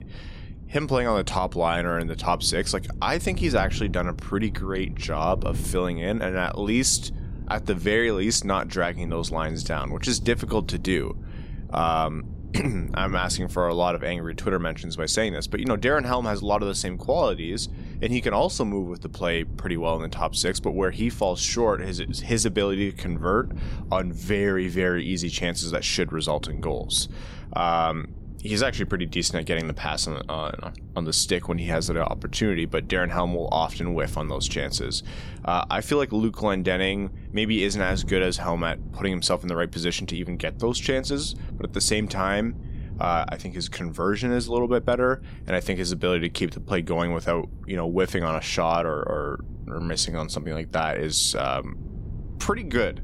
him playing on the top line or in the top six. Like I think he's actually done a pretty great job of filling in and at least. At the very least, not dragging those lines down, which is difficult to do. Um, I'm asking for a lot of angry Twitter mentions by saying this, but you know, Darren Helm has a lot of the same qualities and he can also move with the play pretty well in the top six, but where he falls short is his ability to convert on very, very easy chances that should result in goals. Um, He's actually pretty decent at getting the pass on, uh, on the stick when he has an opportunity, but Darren Helm will often whiff on those chances. Uh, I feel like Luke Denning maybe isn't as good as Helm at putting himself in the right position to even get those chances, but at the same time, uh, I think his conversion is a little bit better, and I think his ability to keep the play going without you know whiffing on a shot or or, or missing on something like that is um, pretty good.